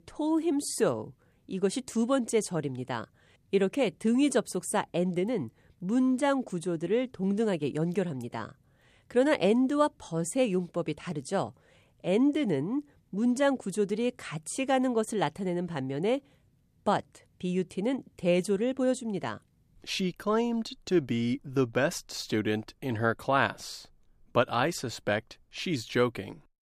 told him so. 이것이 두 번째 절입니다. 이렇게 등위 접속사 and는 문장 구조들을 동등하게 연결합니다. 그러나 and와 but의 용법이 다르죠. and는 문장 구조들이 같이 가는 것을 나타내는 반면에 but, but는 대조를 보여줍니다. She claimed to be the best student in her class, but I suspect she's joking.